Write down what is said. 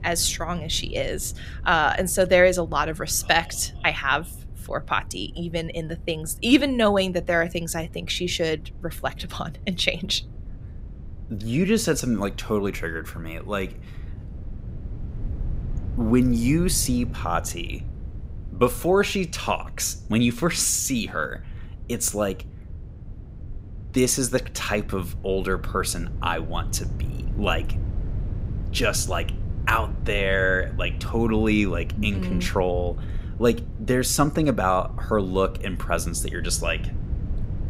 as strong as she is, uh, and so there is a lot of respect oh. I have for Patti, even in the things, even knowing that there are things I think she should reflect upon and change. You just said something like totally triggered for me, like when you see Patti before she talks when you first see her it's like this is the type of older person i want to be like just like out there like totally like mm-hmm. in control like there's something about her look and presence that you're just like